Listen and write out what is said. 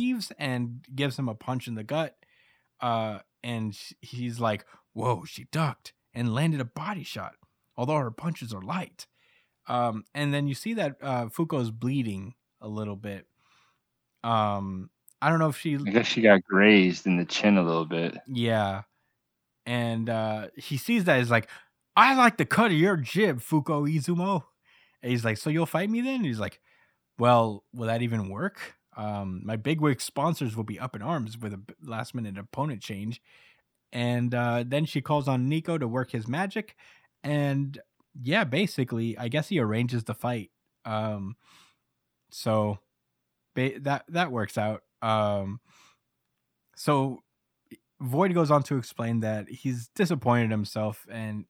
and gives him a punch in the gut. Uh And he's like, "Whoa, she ducked!" And landed a body shot, although her punches are light. Um, and then you see that uh, Fuko is bleeding a little bit. Um, I don't know if she. I guess she got grazed in the chin a little bit. Yeah. And uh, he sees that. He's like, I like the cut of your jib, Fuko Izumo. And he's like, So you'll fight me then? And he's like, Well, will that even work? Um, my big wig sponsors will be up in arms with a last minute opponent change. And uh, then she calls on Nico to work his magic, and yeah, basically, I guess he arranges the fight. Um, so ba- that that works out. Um, so Void goes on to explain that he's disappointed himself, and